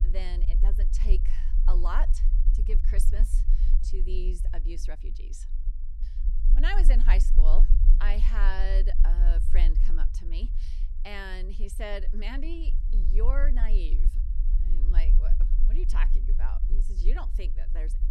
then it doesn't take a lot to give christmas to these abuse refugees when i was in high school i had a friend come up to me and he said, Mandy, you're naive. I'm like, what, what are you talking about? And he says, you don't think that there's